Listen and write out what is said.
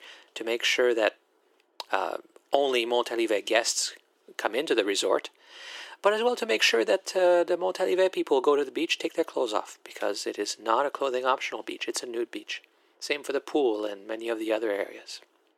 to make sure that uh, only Montalivet guests come into the resort, but as well to make sure that uh, the Montalivet people go to the beach, take their clothes off, because it is not a clothing optional beach, it's a nude beach. Same for the pool and many of the other areas.